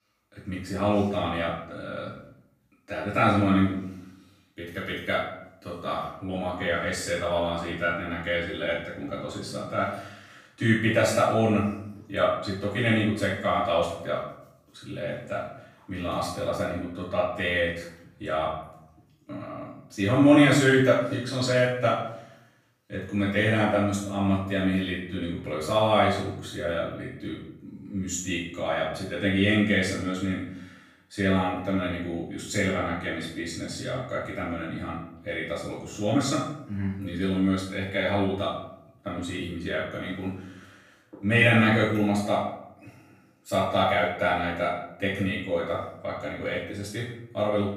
että miksi halutaan ja ää, täytetään semmoinen niin kuin pitkä, pitkä tota, lomake ja essee tavallaan siitä, että ne näkee sille, että kuinka tosissaan tämä tyyppi tästä on, sitten toki ne niinku tsekkaahan taustat ja sille että millä asteella sä niinku tota teet. Äh, Siihen on monia syitä. Yksi on se, että et kun me tehdään tämmöistä ammattia, mihin liittyy niinku paljon salaisuuksia ja liittyy mystiikkaa, ja sitten etenkin Jenkeissä myös, niin siellä on tämmöinen niinku just selvä näkemisbisnes ja kaikki tämmöinen ihan eri tasolla kuin Suomessa. Mm-hmm. Niin silloin myös että ehkä ei haluta tämmöisiä ihmisiä, jotka... Niinku meidän näkökulmasta saattaa käyttää näitä tekniikoita vaikka niin kuin eettisesti